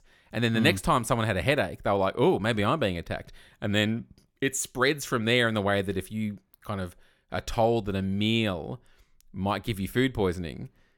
And then the mm. next time someone had a headache, they were like, oh, maybe I'm being attacked. And then it spreads from there in the way that if you kind of are told that a meal might give you food poisoning,